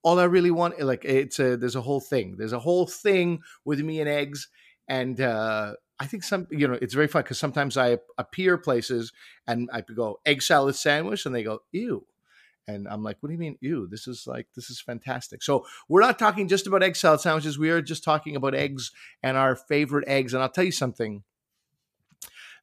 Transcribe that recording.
All I really want, like, it's a, there's a whole thing. There's a whole thing with me and eggs. And uh, I think some, you know, it's very fun because sometimes I appear places and I go, egg salad sandwich, and they go, ew. And I'm like, what do you mean, ew? This is like, this is fantastic. So we're not talking just about egg salad sandwiches. We are just talking about eggs and our favorite eggs. And I'll tell you something.